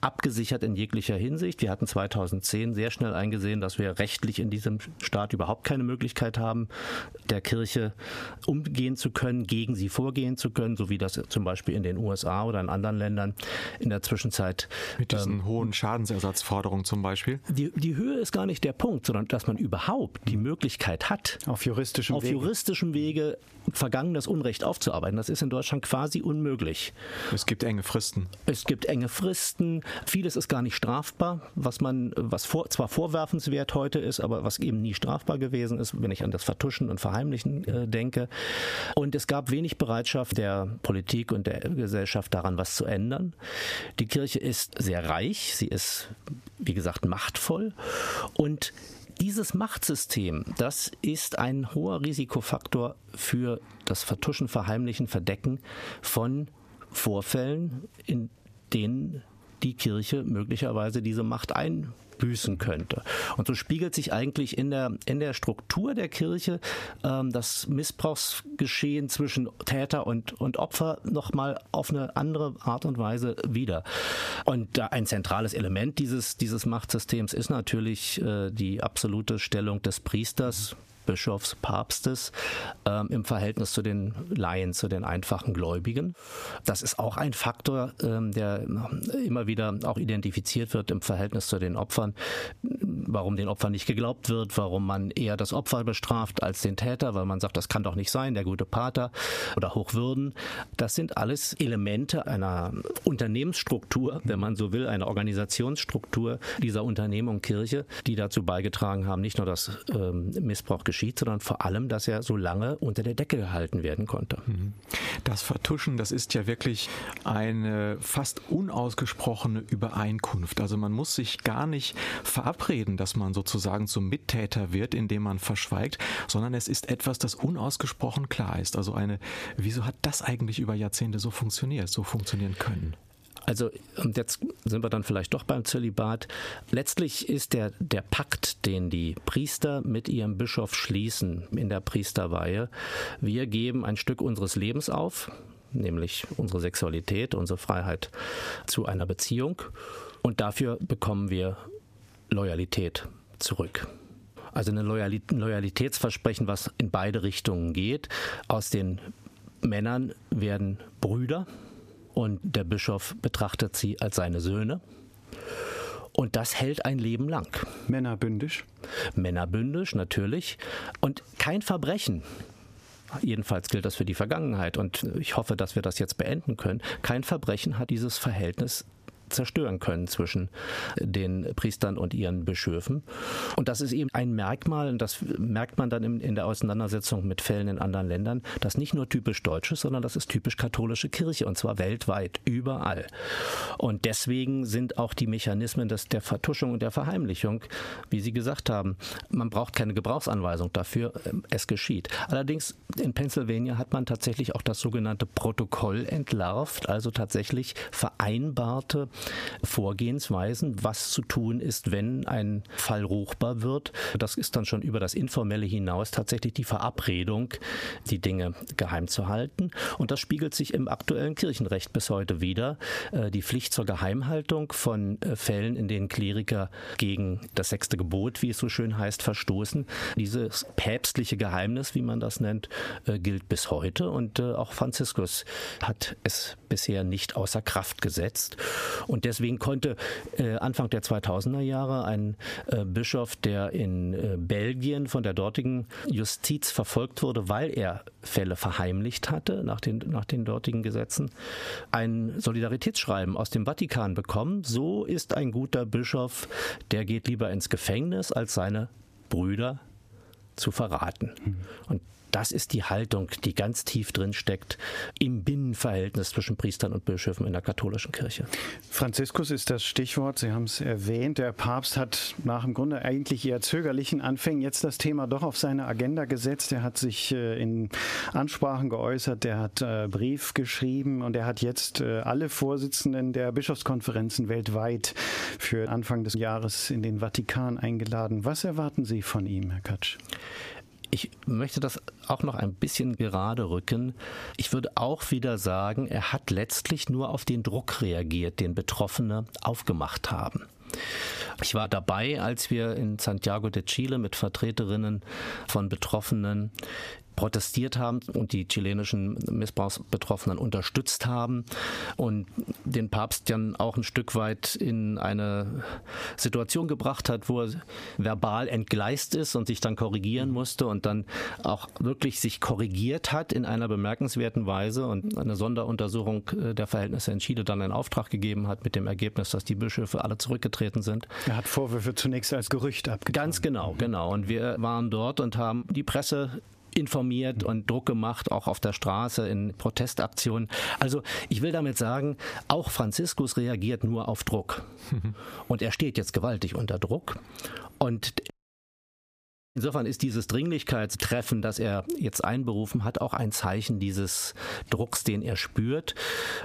abgesichert in jeglicher Hinsicht. Wir hatten 2010 sehr schnell eingesehen, dass wir rechtlich in diesem Staat überhaupt keine Möglichkeit haben, der Kirche umgehen zu können, gegen sie vorgehen zu können, so wie das zum Beispiel in den USA oder in anderen Ländern in der Zwischenzeit. Mit diesen ähm, hohen Schadensersatzforderungen zum Beispiel? Die, die Höhe ist gar nicht der Punkt, sondern dass man überhaupt mhm. die Möglichkeit hat, auf juristischem auf Wege. Juristischem Wege mhm vergangenes Unrecht aufzuarbeiten. Das ist in Deutschland quasi unmöglich. Es gibt enge Fristen. Es gibt enge Fristen. Vieles ist gar nicht strafbar, was, man, was vor, zwar vorwerfenswert heute ist, aber was eben nie strafbar gewesen ist, wenn ich an das Vertuschen und Verheimlichen äh, denke. Und es gab wenig Bereitschaft der Politik und der Gesellschaft daran, was zu ändern. Die Kirche ist sehr reich. Sie ist, wie gesagt, machtvoll. Und dieses Machtsystem, das ist ein hoher Risikofaktor. Für das Vertuschen, Verheimlichen, Verdecken von Vorfällen, in denen die Kirche möglicherweise diese Macht einbüßen könnte. Und so spiegelt sich eigentlich in der, in der Struktur der Kirche ähm, das Missbrauchsgeschehen zwischen Täter und, und Opfer nochmal auf eine andere Art und Weise wieder. Und da ein zentrales Element dieses, dieses Machtsystems ist natürlich äh, die absolute Stellung des Priesters, mhm. Bischofs, Papstes. Ähm, im Verhältnis zu den Laien, zu den einfachen Gläubigen. Das ist auch ein Faktor, ähm, der immer wieder auch identifiziert wird im Verhältnis zu den Opfern. Warum den Opfern nicht geglaubt wird, warum man eher das Opfer bestraft als den Täter, weil man sagt, das kann doch nicht sein, der gute Pater oder Hochwürden. Das sind alles Elemente einer Unternehmensstruktur, wenn man so will, einer Organisationsstruktur dieser Unternehmung Kirche, die dazu beigetragen haben, nicht nur, dass ähm, Missbrauch geschieht, sondern vor allem, dass er so lange unter der Decke gehalten werden konnte. Das Vertuschen, das ist ja wirklich eine fast unausgesprochene Übereinkunft. Also man muss sich gar nicht verabreden, dass man sozusagen zum Mittäter wird, indem man verschweigt, sondern es ist etwas, das unausgesprochen klar ist, also eine wieso hat das eigentlich über Jahrzehnte so funktioniert, so funktionieren können. Also und jetzt sind wir dann vielleicht doch beim Zölibat. Letztlich ist der der Pakt, den die Priester mit ihrem Bischof schließen in der Priesterweihe, wir geben ein Stück unseres Lebens auf nämlich unsere Sexualität, unsere Freiheit zu einer Beziehung. Und dafür bekommen wir Loyalität zurück. Also ein Loyalitätsversprechen, was in beide Richtungen geht. Aus den Männern werden Brüder und der Bischof betrachtet sie als seine Söhne. Und das hält ein Leben lang. Männerbündisch. Männerbündisch, natürlich. Und kein Verbrechen. Jedenfalls gilt das für die Vergangenheit. Und ich hoffe, dass wir das jetzt beenden können. Kein Verbrechen hat dieses Verhältnis zerstören können zwischen den Priestern und ihren Bischöfen. Und das ist eben ein Merkmal. Und das merkt man dann in der Auseinandersetzung mit Fällen in anderen Ländern, dass nicht nur typisch deutsch ist, sondern das ist typisch katholische Kirche. Und zwar weltweit, überall. Und deswegen sind auch die Mechanismen des, der Vertuschung und der Verheimlichung, wie Sie gesagt haben, man braucht keine Gebrauchsanweisung dafür. Es geschieht. Allerdings. In Pennsylvania hat man tatsächlich auch das sogenannte Protokoll entlarvt, also tatsächlich vereinbarte... Vorgehensweisen, was zu tun ist, wenn ein Fall ruchbar wird. Das ist dann schon über das Informelle hinaus tatsächlich die Verabredung, die Dinge geheim zu halten. Und das spiegelt sich im aktuellen Kirchenrecht bis heute wieder. Die Pflicht zur Geheimhaltung von Fällen, in denen Kleriker gegen das sechste Gebot, wie es so schön heißt, verstoßen. Dieses päpstliche Geheimnis, wie man das nennt, gilt bis heute. Und auch Franziskus hat es bisher nicht außer Kraft gesetzt. Und deswegen konnte äh, Anfang der 2000er Jahre ein äh, Bischof, der in äh, Belgien von der dortigen Justiz verfolgt wurde, weil er Fälle verheimlicht hatte, nach den, nach den dortigen Gesetzen, ein Solidaritätsschreiben aus dem Vatikan bekommen. So ist ein guter Bischof, der geht lieber ins Gefängnis, als seine Brüder zu verraten. Hm. Das ist die Haltung, die ganz tief drin steckt im Binnenverhältnis zwischen Priestern und Bischöfen in der katholischen Kirche. Franziskus ist das Stichwort, Sie haben es erwähnt. Der Papst hat nach dem Grunde eigentlich eher zögerlichen Anfängen jetzt das Thema doch auf seine Agenda gesetzt. Er hat sich in Ansprachen geäußert, er hat Brief geschrieben und er hat jetzt alle Vorsitzenden der Bischofskonferenzen weltweit für Anfang des Jahres in den Vatikan eingeladen. Was erwarten Sie von ihm, Herr Katsch? Ich möchte das auch noch ein bisschen gerade rücken. Ich würde auch wieder sagen, er hat letztlich nur auf den Druck reagiert, den Betroffene aufgemacht haben. Ich war dabei, als wir in Santiago de Chile mit Vertreterinnen von Betroffenen protestiert haben und die chilenischen Missbrauchsbetroffenen unterstützt haben und den Papst dann auch ein Stück weit in eine Situation gebracht hat, wo er verbal entgleist ist und sich dann korrigieren mhm. musste und dann auch wirklich sich korrigiert hat in einer bemerkenswerten Weise und eine Sonderuntersuchung der Verhältnisse entschied, dann einen Auftrag gegeben hat mit dem Ergebnis, dass die Bischöfe alle zurückgetreten sind. Er hat Vorwürfe zunächst als Gerücht abgegeben. Ganz genau, genau. Und wir waren dort und haben die Presse informiert mhm. und Druck gemacht, auch auf der Straße in Protestaktionen. Also ich will damit sagen, auch Franziskus reagiert nur auf Druck. Mhm. Und er steht jetzt gewaltig unter Druck und insofern ist dieses Dringlichkeitstreffen das er jetzt einberufen hat auch ein Zeichen dieses Drucks den er spürt